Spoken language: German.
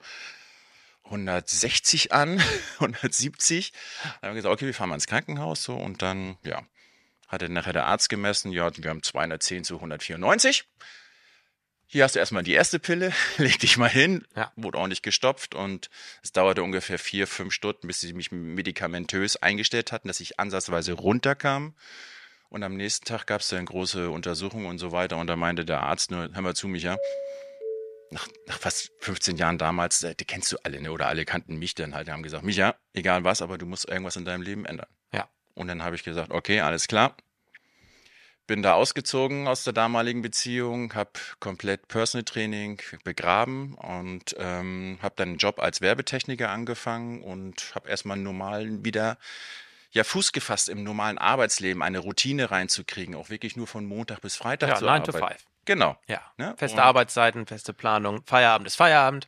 160 an, 170. Dann haben wir gesagt, okay, wir fahren mal ins Krankenhaus so und dann ja, hat er nachher der Arzt gemessen, ja, wir haben 210 zu 194. Hier hast du erstmal die erste Pille, leg dich mal hin, ja. wurde ordentlich gestopft und es dauerte ungefähr vier, fünf Stunden, bis sie mich medikamentös eingestellt hatten, dass ich ansatzweise runterkam und am nächsten Tag gab es dann große Untersuchungen und so weiter und da meinte der Arzt, hör mal zu, Micha, nach, nach fast 15 Jahren damals, die kennst du alle, ne? oder alle kannten mich dann halt, die haben gesagt, Micha, egal was, aber du musst irgendwas in deinem Leben ändern. Ja. Und dann habe ich gesagt, okay, alles klar. Bin da ausgezogen aus der damaligen Beziehung, hab komplett Personal Training begraben und ähm, hab dann einen Job als Werbetechniker angefangen und hab erstmal normalen wieder ja Fuß gefasst im normalen Arbeitsleben eine Routine reinzukriegen, auch wirklich nur von Montag bis Freitag. Ja, zur nine arbeit- to five. Genau. Ja, feste und, Arbeitszeiten, feste Planung, Feierabend ist Feierabend.